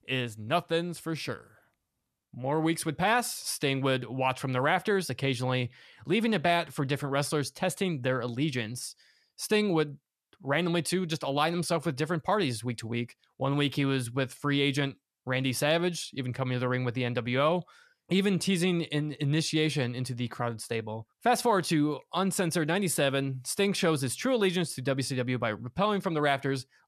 is nothing's for sure. More weeks would pass. Sting would watch from the rafters, occasionally leaving a bat for different wrestlers, testing their allegiance. Sting would randomly, too, just align himself with different parties week to week. One week he was with free agent Randy Savage, even coming to the ring with the NWO. Even teasing an in initiation into the crowded stable. Fast forward to Uncensored '97. Sting shows his true allegiance to WCW by repelling from the rafters,